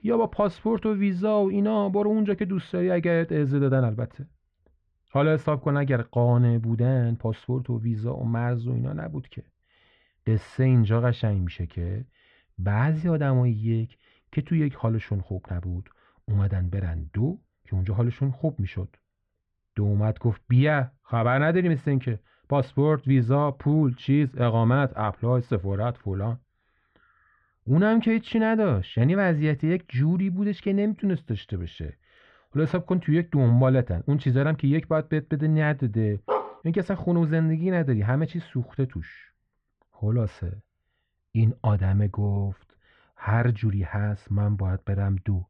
یا با پاسپورت و ویزا و اینا برو اونجا که دوست داری اگر اجازه دادن البته حالا حساب کن اگر قانه بودن پاسپورت و ویزا و مرز و اینا نبود که قصه اینجا قشنگ میشه که بعضی آدمایی یک که تو یک حالشون خوب نبود اومدن برن دو که اونجا حالشون خوب میشد دو اومد گفت بیا خبر نداری مثل که پاسپورت ویزا پول چیز اقامت اپلای سفارت فلان اونم که هیچی نداشت یعنی وضعیت یک جوری بودش که نمیتونست داشته بشه حالا حساب کن تو یک دنبالتن اون چیزا هم که یک باید بهت بد بده نداده یعنی که اصلا خونه و زندگی نداری همه چیز سوخته توش خلاصه این آدم گفت هر جوری هست من باید برم دو